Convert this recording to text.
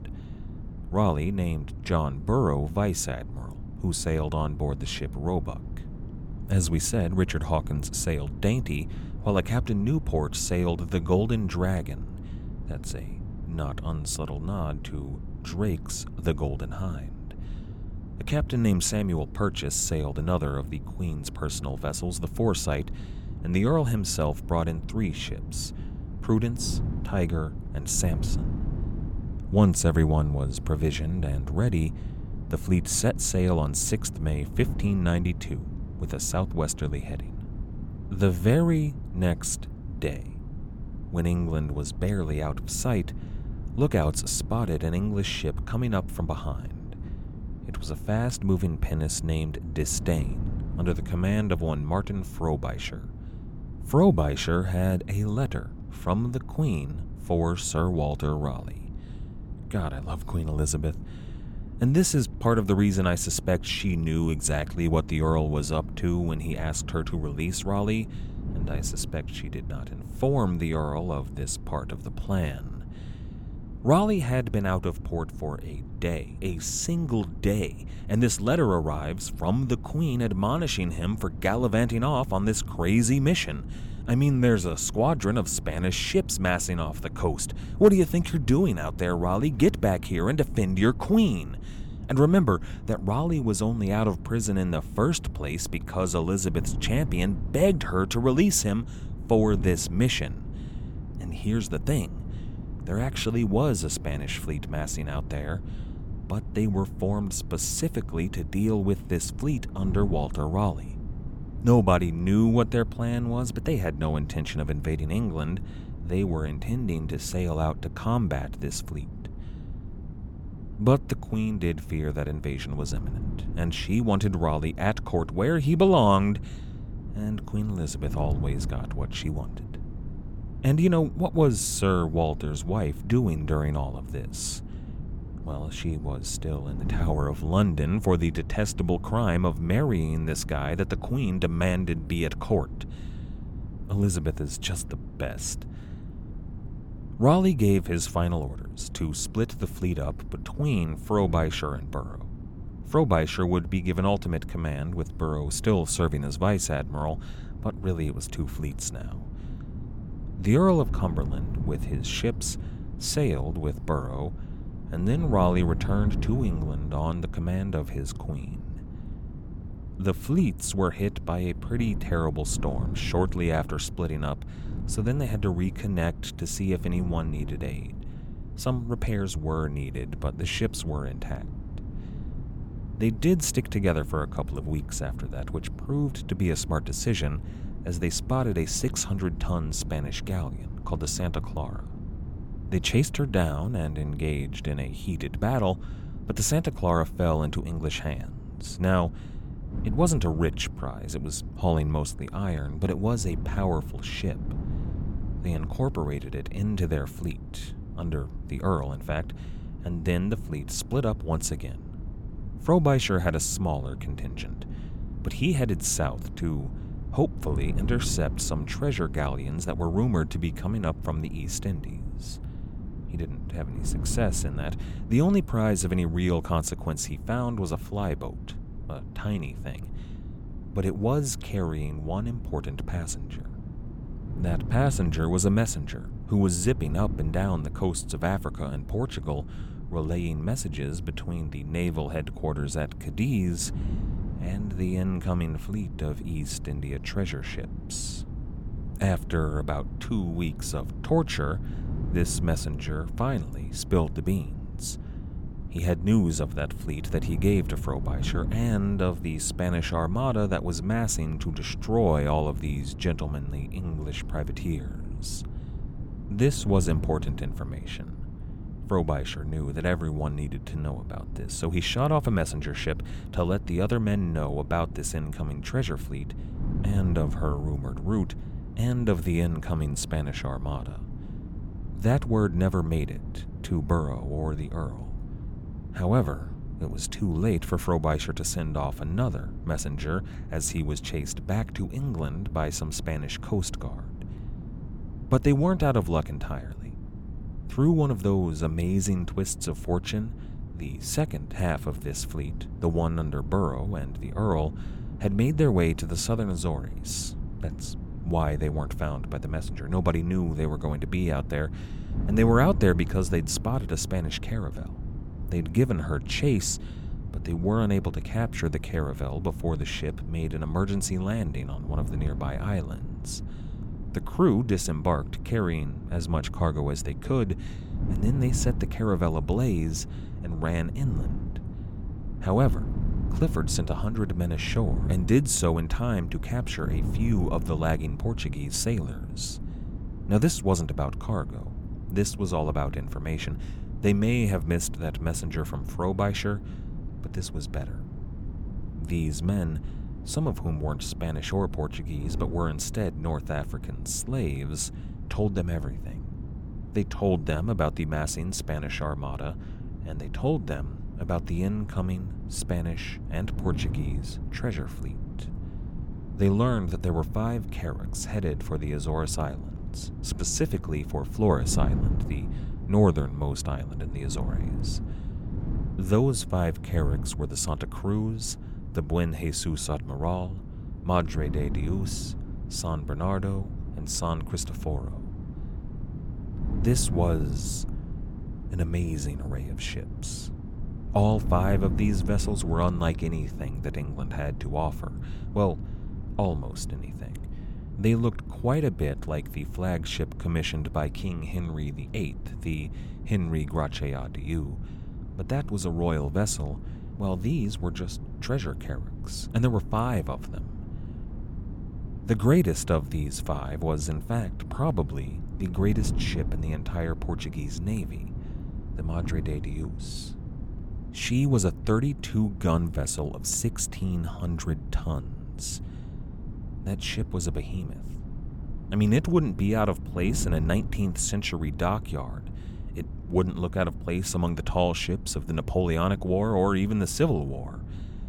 raleigh named john burrow vice admiral who sailed on board the ship Roebuck. As we said, Richard Hawkins sailed Dainty, while a Captain Newport sailed the Golden Dragon. That's a not unsubtle nod to Drake's The Golden Hind. A Captain named Samuel Purchase sailed another of the Queen's personal vessels, the Foresight, and the Earl himself brought in three ships Prudence, Tiger, and Samson. Once everyone was provisioned and ready, the fleet set sail on sixth May, fifteen ninety-two, with a southwesterly heading. The very next day, when England was barely out of sight, lookouts spotted an English ship coming up from behind. It was a fast-moving pinnace named Disdain, under the command of one Martin Frobisher. Frobisher had a letter from the Queen for Sir Walter Raleigh. God, I love Queen Elizabeth. And this is part of the reason I suspect she knew exactly what the earl was up to when he asked her to release Raleigh, and I suspect she did not inform the earl of this part of the plan. Raleigh had been out of port for a day, a single day, and this letter arrives from the queen admonishing him for gallivanting off on this crazy mission. I mean, there's a squadron of Spanish ships massing off the coast. What do you think you're doing out there, Raleigh? Get back here and defend your Queen!" And remember that Raleigh was only out of prison in the first place because Elizabeth's champion begged her to release him for this mission. And here's the thing: there actually was a Spanish fleet massing out there, but they were formed specifically to deal with this fleet under Walter Raleigh. Nobody knew what their plan was, but they had no intention of invading England. They were intending to sail out to combat this fleet. But the Queen did fear that invasion was imminent, and she wanted Raleigh at court where he belonged, and Queen Elizabeth always got what she wanted. And you know, what was Sir Walter's wife doing during all of this? well she was still in the tower of london for the detestable crime of marrying this guy that the queen demanded be at court elizabeth is just the best raleigh gave his final orders to split the fleet up between frobisher and burrow frobisher would be given ultimate command with burrow still serving as vice admiral but really it was two fleets now the earl of cumberland with his ships sailed with burrow and then raleigh returned to england on the command of his queen the fleets were hit by a pretty terrible storm shortly after splitting up so then they had to reconnect to see if anyone needed aid some repairs were needed but the ships were intact. they did stick together for a couple of weeks after that which proved to be a smart decision as they spotted a six hundred ton spanish galleon called the santa clara. They chased her down and engaged in a heated battle, but the Santa Clara fell into English hands. Now, it wasn't a rich prize, it was hauling mostly iron, but it was a powerful ship. They incorporated it into their fleet, under the Earl, in fact, and then the fleet split up once again. Frobisher had a smaller contingent, but he headed south to hopefully intercept some treasure galleons that were rumored to be coming up from the East Indies. He didn't have any success in that. The only prize of any real consequence he found was a flyboat, a tiny thing. But it was carrying one important passenger. That passenger was a messenger who was zipping up and down the coasts of Africa and Portugal, relaying messages between the naval headquarters at Cadiz and the incoming fleet of East India treasure ships. After about two weeks of torture, this messenger finally spilled the beans he had news of that fleet that he gave to frobisher and of the spanish armada that was massing to destroy all of these gentlemanly english privateers this was important information frobisher knew that everyone needed to know about this so he shot off a messenger ship to let the other men know about this incoming treasure fleet and of her rumoured route and of the incoming spanish armada that word never made it to Burrow or the Earl. However, it was too late for Frobisher to send off another messenger as he was chased back to England by some Spanish coastguard. But they weren't out of luck entirely. Through one of those amazing twists of fortune, the second half of this fleet, the one under Burrow and the Earl, had made their way to the southern Azores, that's why they weren't found by the messenger nobody knew they were going to be out there and they were out there because they'd spotted a spanish caravel they'd given her chase but they were unable to capture the caravel before the ship made an emergency landing on one of the nearby islands the crew disembarked carrying as much cargo as they could and then they set the caravel ablaze and ran inland however Clifford sent a hundred men ashore, and did so in time to capture a few of the lagging Portuguese sailors. Now, this wasn't about cargo. This was all about information. They may have missed that messenger from Frobisher, but this was better. These men, some of whom weren't Spanish or Portuguese, but were instead North African slaves, told them everything. They told them about the massing Spanish Armada. And they told them about the incoming Spanish and Portuguese treasure fleet. They learned that there were five carracks headed for the Azores Islands, specifically for Flores Island, the northernmost island in the Azores. Those five carracks were the Santa Cruz, the Buen Jesús Admiral, Madre de Dios, San Bernardo, and San Cristoforo. This was. An amazing array of ships. All five of these vessels were unlike anything that England had to offer. Well, almost anything. They looked quite a bit like the flagship commissioned by King Henry VIII, the Henry Gratia Diu, but that was a royal vessel, while these were just treasure carracks, and there were five of them. The greatest of these five was, in fact, probably the greatest ship in the entire Portuguese Navy. The Madre de Dios. She was a 32 gun vessel of 1600 tons. That ship was a behemoth. I mean, it wouldn't be out of place in a 19th century dockyard. It wouldn't look out of place among the tall ships of the Napoleonic War or even the Civil War.